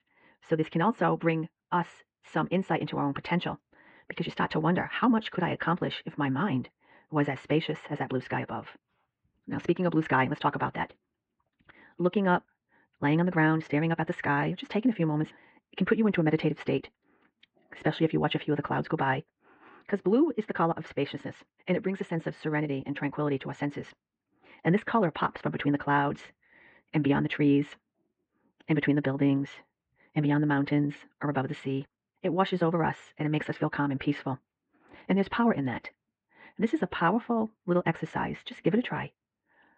so this can also bring us some insight into our own potential because you start to wonder how much could i accomplish if my mind was as spacious as that blue sky above now speaking of blue sky let's talk about that looking up laying on the ground staring up at the sky just taking a few moments it can put you into a meditative state especially if you watch a few of the clouds go by because blue is the color of spaciousness. And it brings a sense of serenity and tranquility to our senses. And this color pops from between the clouds and beyond the trees and between the buildings and beyond the mountains or above the sea. It washes over us and it makes us feel calm and peaceful. And there's power in that. And this is a powerful little exercise. Just give it a try.